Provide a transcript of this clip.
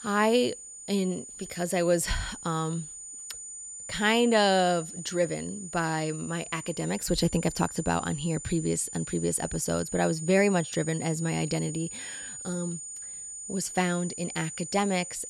i in because i was um kind of driven by my academics which i think i've talked about on here previous on previous episodes but i was very much driven as my identity um was found in academics